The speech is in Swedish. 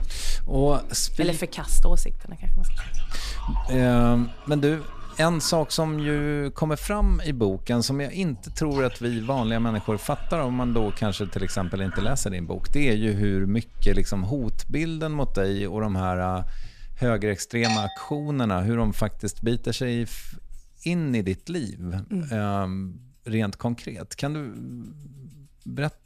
Och sp- Eller förkasta åsikterna kanske man ska säga. Uh, men du, en sak som ju kommer fram i boken, som jag inte tror att vi vanliga människor fattar om man då kanske till exempel inte läser din bok, det är ju hur mycket liksom, hotbilden mot dig och de här uh, högerextrema aktionerna, hur de faktiskt biter sig in i ditt liv, mm. uh, rent konkret. Kan du